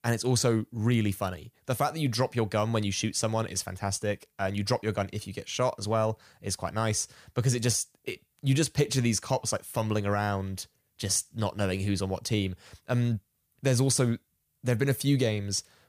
and it's also really funny. The fact that you drop your gun when you shoot someone is fantastic, and you drop your gun if you get shot as well is quite nice because it just you just picture these cops like fumbling around just not knowing who's on what team and there's also there've been a few games